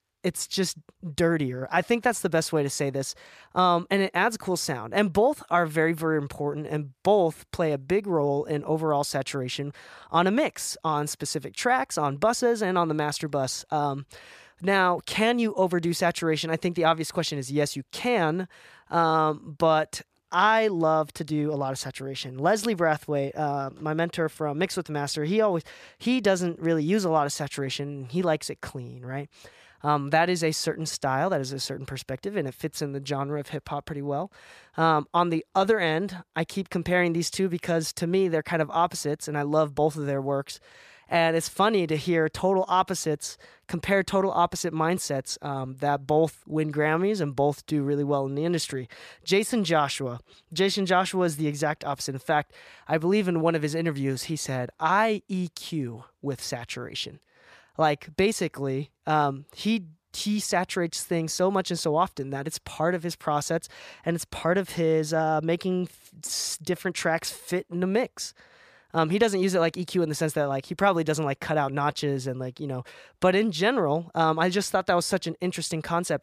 it's just dirtier. I think that's the best way to say this. Um, and it adds a cool sound. And both are very, very important. And both play a big role in overall saturation on a mix, on specific tracks, on buses, and on the master bus. Um, now, can you overdo saturation? I think the obvious question is yes, you can. Um, but. I love to do a lot of saturation. Leslie Brathwaite, uh, my mentor from Mix with the Master, he always he doesn't really use a lot of saturation. He likes it clean, right. Um, that is a certain style, that is a certain perspective and it fits in the genre of hip hop pretty well. Um, on the other end, I keep comparing these two because to me, they're kind of opposites and I love both of their works. And it's funny to hear total opposites compare total opposite mindsets um, that both win Grammys and both do really well in the industry. Jason Joshua, Jason Joshua is the exact opposite. In fact, I believe in one of his interviews, he said, I EQ with saturation. Like basically, um, he, he saturates things so much and so often that it's part of his process and it's part of his uh, making f- different tracks fit in the mix. Um, he doesn't use it like EQ in the sense that like he probably doesn't like cut out notches and like you know. But in general, um, I just thought that was such an interesting